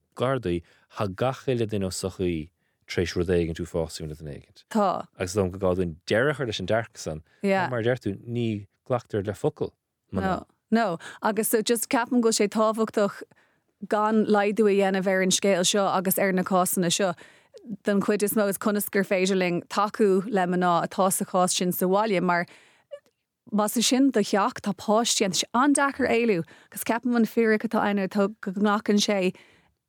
Garde, haggle, dat die no saai, traceerde ik in twaalf seizoenen Ta. Als dan ik ga doen, dere hard is Ja. Maar daarom niet glaagter de No, no. Augustus, juist kapen goch je taaf ook Gaan lijden wij een vering schaalsho. Auguste er naasten is ho. Then, the is: Is there Taku question the of the question of the on the question of the question of the the